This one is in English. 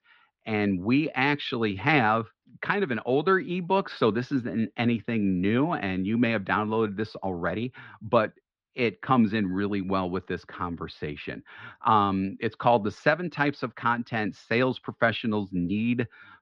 And we actually have kind of an older ebook. So, this isn't anything new, and you may have downloaded this already, but it comes in really well with this conversation. Um, it's called The Seven Types of Content Sales Professionals Need